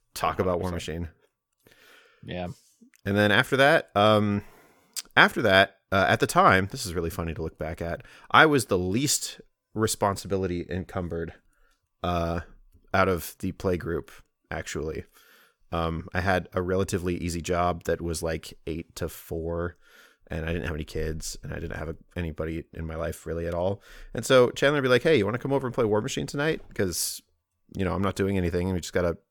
talk 100%. about War Machine. Yeah. And then after that, um, after that, uh, at the time, this is really funny to look back at. I was the least responsibility encumbered uh, out of the play group, actually. Um, I had a relatively easy job that was like eight to four, and I didn't have any kids, and I didn't have a, anybody in my life really at all. And so Chandler would be like, Hey, you want to come over and play War Machine tonight? Because, you know, I'm not doing anything, and we just got